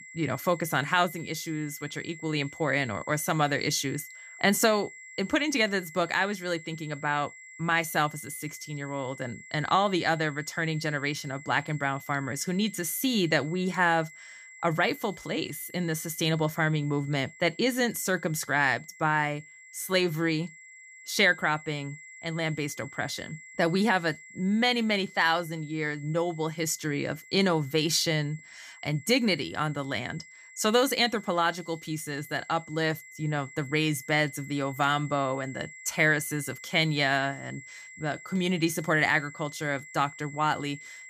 you know, focus on housing issues, which are equally important or or some other issues. And so in putting together this book, I was really thinking about. Myself as a 16 year old, and, and all the other returning generation of black and brown farmers who need to see that we have a rightful place in the sustainable farming movement that isn't circumscribed by slavery, sharecropping, and land based oppression, that we have a many, many thousand year noble history of innovation and dignity on the land so those anthropological pieces that uplift you know the raised beds of the ovambo and the terraces of kenya and the community supported agriculture of dr watley